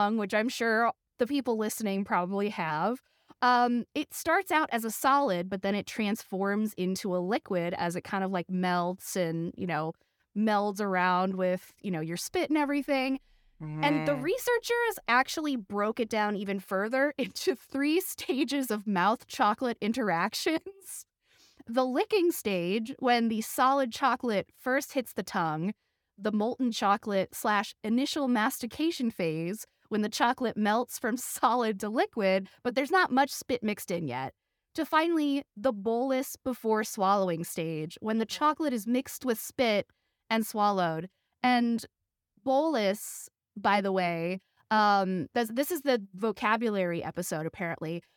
which I'm sure the people listening probably have. Um, it starts out as a solid, but then it transforms into a liquid as it kind of like melts and, you know, melds around with, you know, your spit and everything. Mm-hmm. And the researchers actually broke it down even further into three stages of mouth chocolate interactions. The licking stage, when the solid chocolate first hits the tongue, the molten chocolate slash initial mastication phase. When the chocolate melts from solid to liquid, but there's not much spit mixed in yet. To finally, the bolus before swallowing stage, when the chocolate is mixed with spit and swallowed. And bolus, by the way, um, this, this is the vocabulary episode apparently,